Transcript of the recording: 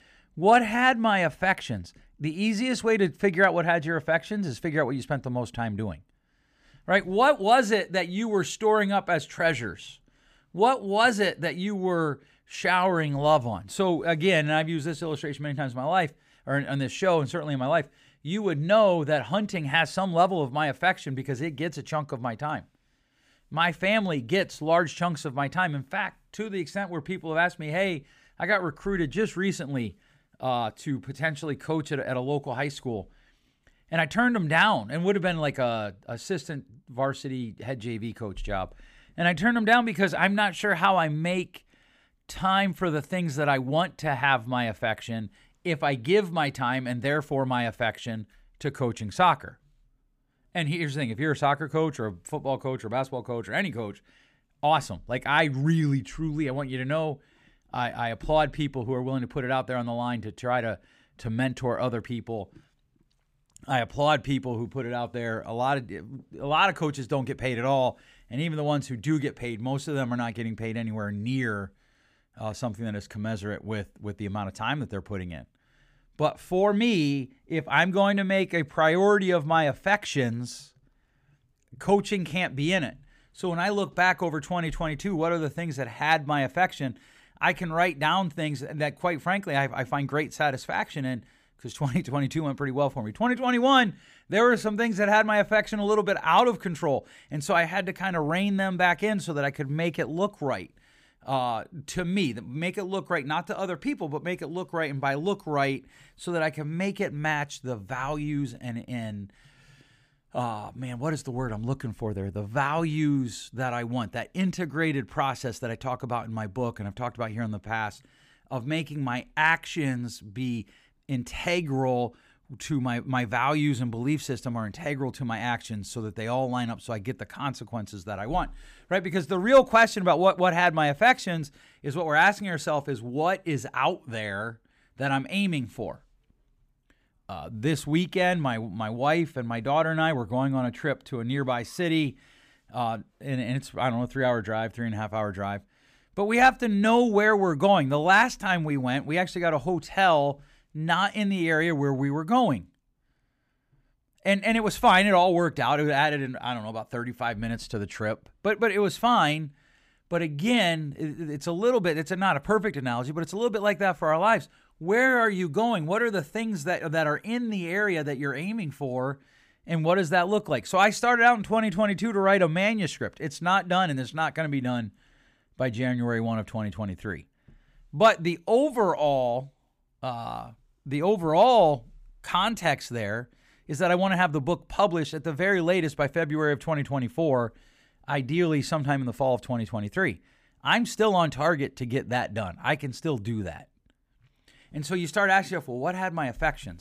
what had my affections? The easiest way to figure out what had your affections is figure out what you spent the most time doing, right? What was it that you were storing up as treasures? What was it that you were showering love on? So again, and I've used this illustration many times in my life, or on this show, and certainly in my life, you would know that hunting has some level of my affection because it gets a chunk of my time. My family gets large chunks of my time. In fact, to the extent where people have asked me, "Hey, I got recruited just recently uh, to potentially coach at, at a local high school," and I turned them down, and would have been like a assistant varsity, head JV coach job. And I turn them down because I'm not sure how I make time for the things that I want to have my affection if I give my time and therefore my affection to coaching soccer. And here's the thing: if you're a soccer coach or a football coach or a basketball coach or any coach, awesome. Like I really truly I want you to know I, I applaud people who are willing to put it out there on the line to try to, to mentor other people. I applaud people who put it out there. A lot of a lot of coaches don't get paid at all. And even the ones who do get paid, most of them are not getting paid anywhere near uh, something that is commensurate with with the amount of time that they're putting in. But for me, if I'm going to make a priority of my affections, coaching can't be in it. So when I look back over 2022, what are the things that had my affection? I can write down things that, quite frankly, I, I find great satisfaction in. Because 2022 went pretty well for me. 2021, there were some things that had my affection a little bit out of control, and so I had to kind of rein them back in so that I could make it look right uh, to me. Make it look right, not to other people, but make it look right. And by look right, so that I can make it match the values and in uh, man, what is the word I'm looking for there? The values that I want. That integrated process that I talk about in my book and I've talked about here in the past of making my actions be. Integral to my my values and belief system are integral to my actions, so that they all line up, so I get the consequences that I want, right? Because the real question about what what had my affections is what we're asking ourselves: is what is out there that I'm aiming for? Uh, this weekend, my my wife and my daughter and I were going on a trip to a nearby city, uh, and, and it's I don't know a three hour drive, three and a half hour drive, but we have to know where we're going. The last time we went, we actually got a hotel not in the area where we were going. And and it was fine, it all worked out. It added in, I don't know about 35 minutes to the trip. But but it was fine. But again, it, it's a little bit it's a not a perfect analogy, but it's a little bit like that for our lives. Where are you going? What are the things that that are in the area that you're aiming for and what does that look like? So I started out in 2022 to write a manuscript. It's not done and it's not going to be done by January 1 of 2023. But the overall uh the overall context there is that I want to have the book published at the very latest by February of 2024, ideally sometime in the fall of 2023. I'm still on target to get that done. I can still do that. And so you start asking yourself, well, what had my